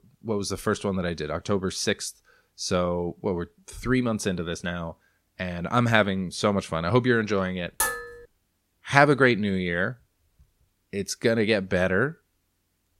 what was the first one that I did, October 6th. So, well, we're three months into this now, and I'm having so much fun. I hope you're enjoying it. Have a great new year. It's going to get better.